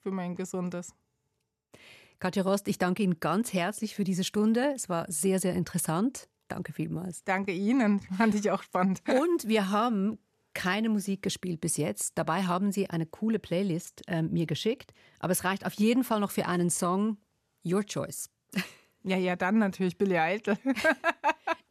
für mein gesundes. Katja Rost, ich danke Ihnen ganz herzlich für diese Stunde. Es war sehr, sehr interessant. Danke vielmals. Danke Ihnen. Fand ich auch spannend. Und wir haben keine Musik gespielt bis jetzt. Dabei haben Sie eine coole Playlist äh, mir geschickt. Aber es reicht auf jeden Fall noch für einen Song: Your Choice. Ja, ja, dann natürlich Billy Idol.